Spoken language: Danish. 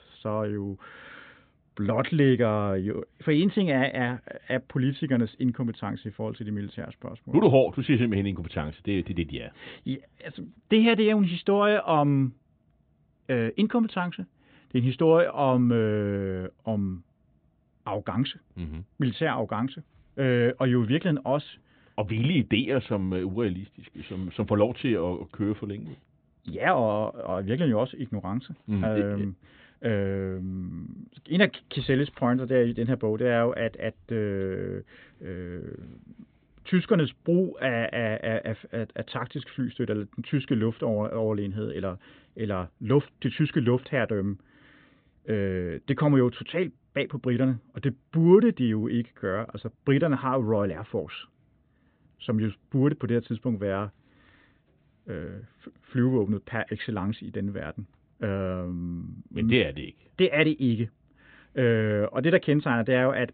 så jo blot ligger For en ting er, er, er politikernes inkompetence i forhold til de militære spørgsmål. Nu er du hård. Du siger simpelthen inkompetence. Det er det, det er, de er. Ja, altså, det her, det er jo en historie om øh, inkompetence. Det er en historie om øh, om militær arrogance. Mm-hmm. Øh, og jo virkelig også... Og vilde idéer, som er urealistiske, som, som får lov til at køre for længe. Ja, og i virkeligheden jo også ignorance. Mm-hmm. Øhm, øhm, en af Kiselles pointer der i den her bog, det er jo, at, at øh, øh, tyskernes brug af, af, af, af, af taktisk flystøtte, eller den tyske luftoverlegenhed eller, eller luft, det tyske lufthærdømme, øh, det kommer jo totalt bag på britterne. Og det burde de jo ikke gøre. Altså, britterne har jo Royal Air Force, som jo burde på det her tidspunkt være øh, per excellence i den verden. Øhm, men det er det ikke. Det er det ikke. Øh, og det, der kendetegner, det er jo, at